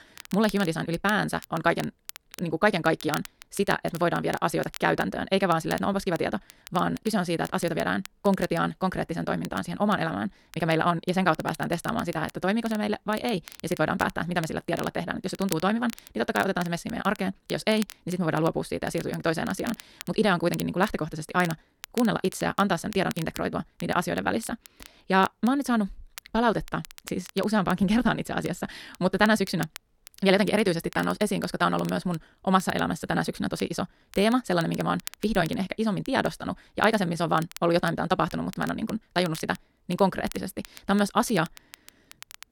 mulle human design ylipäänsä on kaiken. Niin kuin kaiken kaikkiaan sitä, että me voidaan viedä asioita käytäntöön, eikä vaan silleen, että no onpas kiva tieto, vaan kyse on siitä, että asioita viedään konkretiaan, konkreettiseen toimintaan siihen omaan elämään, mikä meillä on. Ja sen kautta päästään testaamaan sitä, että toimiiko se meille vai ei. Ja sitten voidaan päättää, että mitä me sillä tiedolla tehdään. Et jos se tuntuu toimivan, niin totta kai otetaan se messi meidän arkeen, ja jos ei, niin sitten me voidaan luopua siitä ja siirtyä johonkin toiseen asiaan. Mutta idea on kuitenkin niin lähtökohtaisesti aina kuunnella itseä, antaa sen tiedon integroitua niiden asioiden välissä. Ja mä oon nyt saanut palautetta, siis jo useampaankin kertaan itse asiassa, mutta tänä syksynä vielä jotenkin erityisesti tämä nousi esiin, koska tämä on ollut myös mun omassa elämässä tänä syksynä tosi iso teema, sellainen, minkä mä oon vihdoinkin ehkä isommin tiedostanut, ja aikaisemmin se on vaan ollut jotain, mitä on tapahtunut, mutta mä en ole niin kuin tajunnut sitä niin konkreettisesti. Tämä on myös asia,